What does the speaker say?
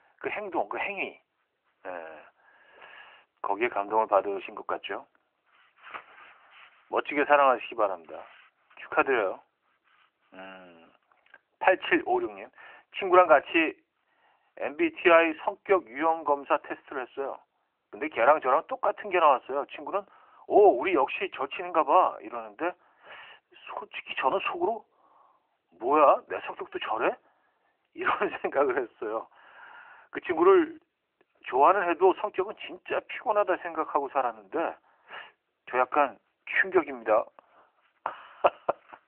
그 행동 그 행위. 예, 거기에 감동을 받으신 것 같죠? 멋지게 사랑하시기 바랍니다. 축하드려요. 음, 8756님 친구랑 같이 MBTI 성격 유형 검사 테스트를 했어요. 근데 걔랑 저랑 똑같은 게 나왔어요. 친구는 오, 우리 역시 절친인가봐 이러는데 솔직히 저는 속으로 뭐야? 내 성격도 저래? 이런 생각을 했어요. 그 친구를 좋아하는 해도 성격은 진짜 피곤하다 생각하고 살았는데, 저 약간 충격입니다.